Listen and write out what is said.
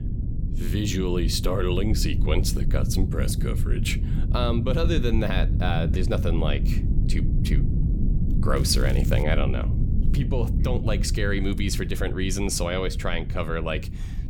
visually startling sequence that got some press coverage. um but other than that uh there's nothing like too too gross or anything i don't know people don't like scary movies for different reasons so i always try and cover like